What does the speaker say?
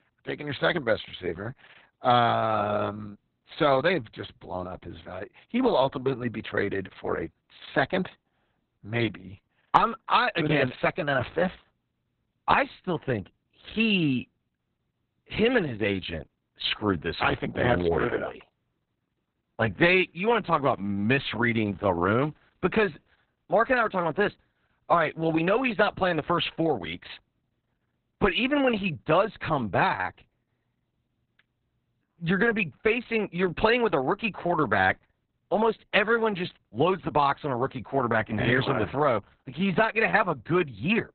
taking your second best receiver. So they've just blown up his value. He will ultimately be traded for a second, maybe. I'm, I again, a second and a fifth. I still think he, him and his agent screwed this up. I think they have screwed it up. Like they, you want to talk about misreading the room? Because Mark and I were talking about this. All right. Well, we know he's not playing the first four weeks, but even when he does come back. You're gonna be facing you're playing with a rookie quarterback, almost everyone just loads the box on a rookie quarterback and anyway. dares him to throw. Like he's not gonna have a good year.